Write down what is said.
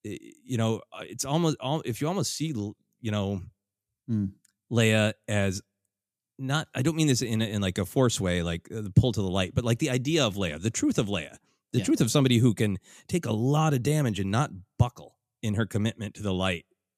it, you know it's almost all if you almost see you know mm. leia as not i don't mean this in a, in like a force way like the pull to the light but like the idea of leia the truth of leia the yeah. truth of somebody who can take a lot of damage and not buckle in her commitment to the light